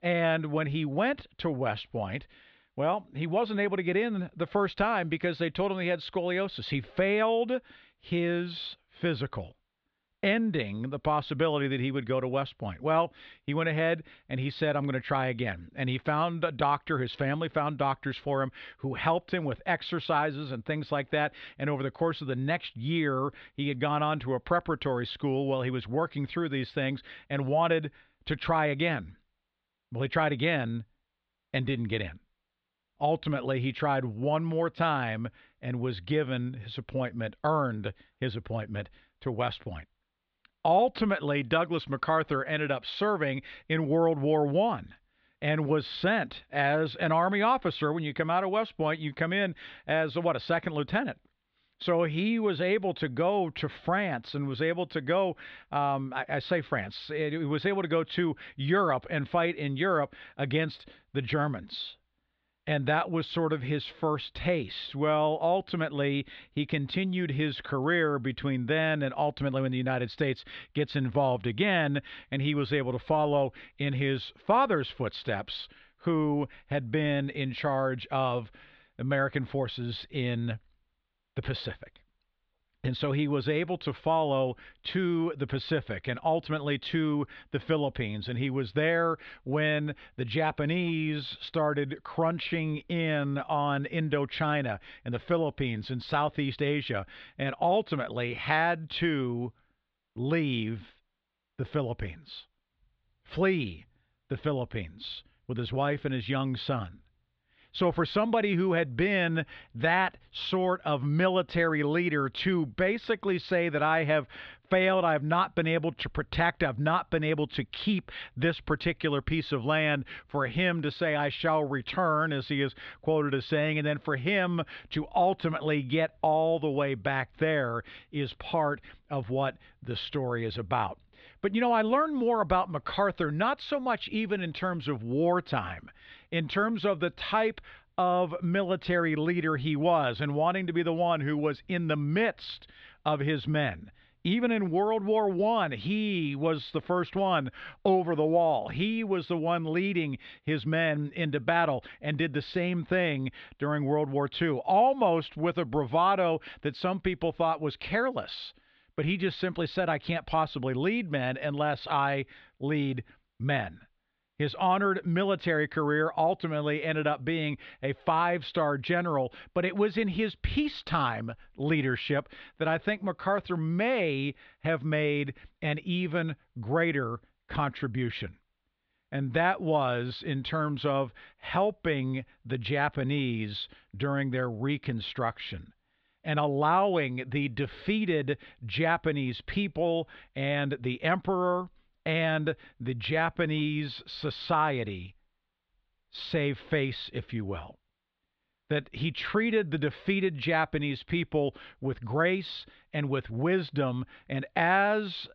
And when he went to West Point, well, he wasn't able to get in the first time because they told him he had scoliosis. He failed his physical, ending the possibility that he would go to West Point. Well, he went ahead and he said, I'm going to try again. And he found a doctor. His family found doctors for him who helped him with exercises and things like that. And over the course of the next year, he had gone on to a preparatory school while he was working through these things and wanted to try again. Well, he tried again and didn't get in. Ultimately, he tried one more time and was given his appointment, earned his appointment to West Point. Ultimately, Douglas MacArthur ended up serving in World War I and was sent as an army officer. When you come out of West Point, you come in as a, what, a second lieutenant. So he was able to go to France and was able to go, um, I, I say France, he was able to go to Europe and fight in Europe against the Germans. And that was sort of his first taste. Well, ultimately, he continued his career between then and ultimately when the United States gets involved again. And he was able to follow in his father's footsteps, who had been in charge of American forces in the Pacific. And so he was able to follow to the Pacific and ultimately to the Philippines. And he was there when the Japanese started crunching in on Indochina and the Philippines and Southeast Asia, and ultimately had to leave the Philippines, flee the Philippines with his wife and his young son. So, for somebody who had been that sort of military leader to basically say that I have. Failed, I've not been able to protect, I've not been able to keep this particular piece of land for him to say, I shall return, as he is quoted as saying, and then for him to ultimately get all the way back there is part of what the story is about. But you know, I learned more about MacArthur, not so much even in terms of wartime, in terms of the type of military leader he was and wanting to be the one who was in the midst of his men. Even in World War I, he was the first one over the wall. He was the one leading his men into battle and did the same thing during World War II, almost with a bravado that some people thought was careless. But he just simply said, I can't possibly lead men unless I lead men. His honored military career ultimately ended up being a five star general, but it was in his peacetime leadership that I think MacArthur may have made an even greater contribution. And that was in terms of helping the Japanese during their reconstruction and allowing the defeated Japanese people and the emperor. And the Japanese society, save face, if you will. That he treated the defeated Japanese people with grace and with wisdom. And as